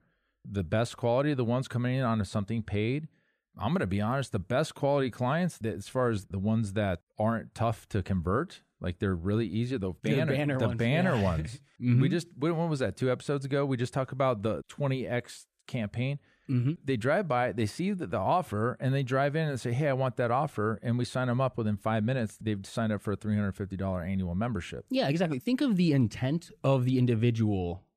the best quality, the ones coming in on something paid. I'm going to be honest. The best quality clients, that as far as the ones that aren't tough to convert, like they're really easy. The Do banner, the banner ones. The banner yeah. ones. mm-hmm. We just when, when was that two episodes ago? We just talked about the 20x campaign mm-hmm. they drive by they see the, the offer and they drive in and say, "Hey, I want that offer, and we sign them up within five minutes they've signed up for a three hundred and fifty dollar annual membership yeah, exactly, think of the intent of the individual